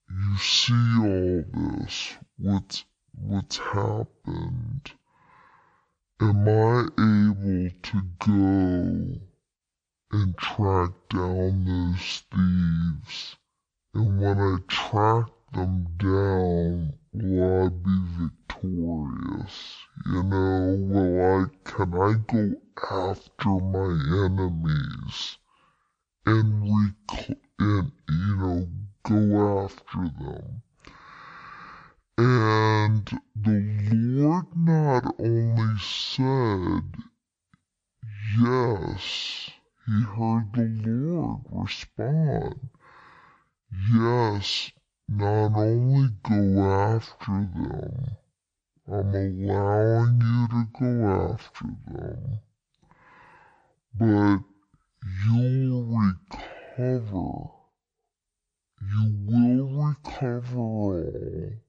you see all this what's what's happened am i able to go and track down those thieves and when i track them down will i be victorious you know will i can i go after my enemies and rec- and you know go after them. And the Lord not only said, "Yes, he heard the Lord respond. Yes, not only go after them. I'm allowing you to go after them, but you'll recover. You will recover all